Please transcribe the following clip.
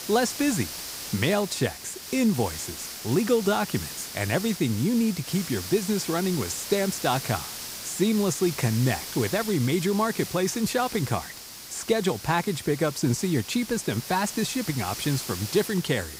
less busy. Mail checks, invoices, legal documents, and everything you need to keep your business running with Stamps.com seamlessly connect with every major marketplace and shopping cart. Schedule package pickups and see your cheapest and fastest shipping options from different